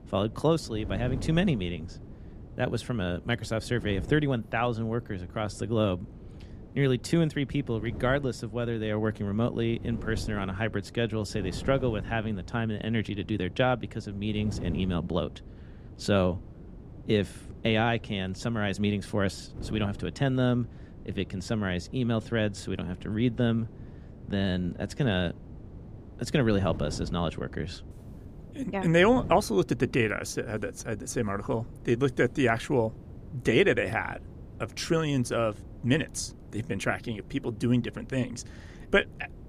followed closely by having too many meetings. That was from a Microsoft survey of 31,000 workers across the globe. Nearly 2 in 3 people regardless of whether they are working remotely, in person or on a hybrid schedule say they struggle with having the time and energy to do their job because of meetings and email bloat. So, if AI can summarize meetings for us so we don't have to attend them, if it can summarize email threads so we don't have to read them, then that's going to gonna really help us as knowledge workers. And, yeah. and they also looked at the data. I said that, that same article. They looked at the actual data they had of trillions of minutes they've been tracking of people doing different things. But